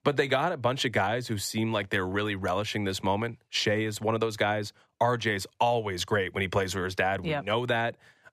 but they got a bunch of guys who seem like they're really relishing this moment. Shea is one of those guys. RJ is always great when he plays with his dad. We yep. know that.